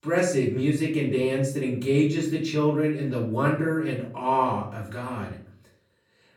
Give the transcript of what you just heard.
music and dance that engages the children in the wonder and awe of God